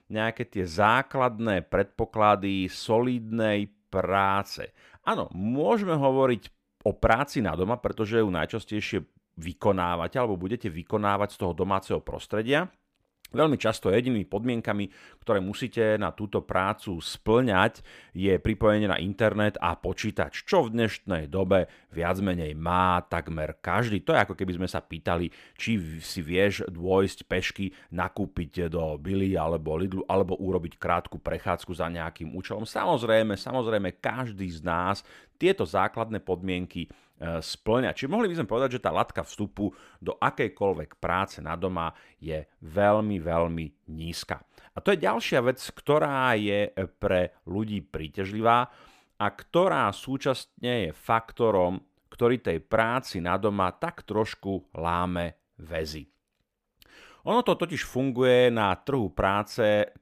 nejaké tie základné predpoklady solidnej práce. Áno, môžeme hovoriť o práci na doma, pretože ju najčastejšie vykonávate alebo budete vykonávať z toho domáceho prostredia, Veľmi často jedinými podmienkami, ktoré musíte na túto prácu splňať, je pripojenie na internet a počítač. Čo v dnešnej dobe viac menej má takmer každý. To je ako keby sme sa pýtali, či si vieš dôjsť pešky, nakúpiť do Billy alebo Lidlu alebo urobiť krátku prechádzku za nejakým účelom. Samozrejme, samozrejme, každý z nás tieto základné podmienky splňa. Či mohli by sme povedať, že tá latka vstupu do akejkoľvek práce na doma je veľmi, veľmi nízka. A to je ďalšia vec, ktorá je pre ľudí príťažlivá a ktorá súčasne je faktorom, ktorý tej práci na doma tak trošku láme väzy. Ono to totiž funguje na trhu práce